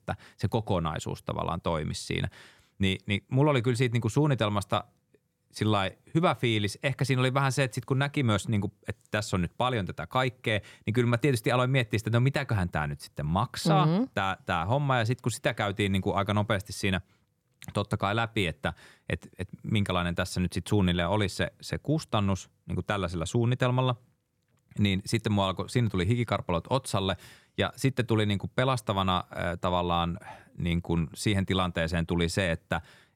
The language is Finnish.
se kokonaisuus tavallaan toimisi siinä. Ni, niin mulla oli kyllä siitä niin suunnitelmasta sillä hyvä fiilis. Ehkä siinä oli vähän se, että sit kun näki myös, niin kuin, että tässä on nyt paljon tätä kaikkea, niin kyllä mä tietysti aloin miettiä sitä, että no mitäköhän tämä nyt sitten maksaa, mm-hmm. tämä tää homma. Ja sitten kun sitä käytiin niin kuin aika nopeasti siinä totta kai läpi, että et, et minkälainen tässä nyt sitten suunnilleen olisi se, se kustannus niin kuin tällaisella suunnitelmalla, niin sitten mua alko, siinä tuli hikikarpalot otsalle ja sitten tuli niin kuin pelastavana äh, tavallaan niin kuin siihen tilanteeseen tuli se, että